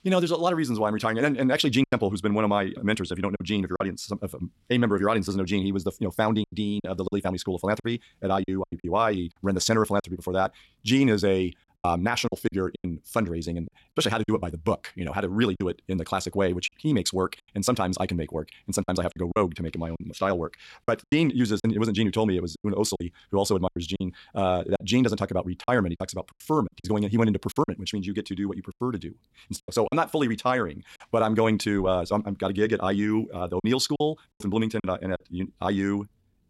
You know, there's a lot of reasons why I'm retiring, and, and and actually, Gene Temple, who's been one of my mentors. If you don't know Gene, if your audience, some if a member of your audience doesn't know Gene, he was the you know founding dean of the Lilly Family School of Philanthropy at IU IUPUI. He ran the Center of Philanthropy before that. Gene is a um, national figure in fundraising and especially how to do it by the book, you know, how to really do it in the classic way, which he makes work. And sometimes I can make work. And sometimes I have to go rogue to make my own style work. But Gene uses, and it wasn't Gene who told me, it was Una Osoli, who also admires Gene, uh, that Gene doesn't talk about retirement. He talks about preferment. He's going in, he went into preferment, which means you get to do what you prefer to do. And, you know, so, I'm not fully retiring, but I'm going to. Uh, so, I've I'm, I'm got a gig at IU, uh, the O'Neill School, both in Bloomington and, uh, and at IU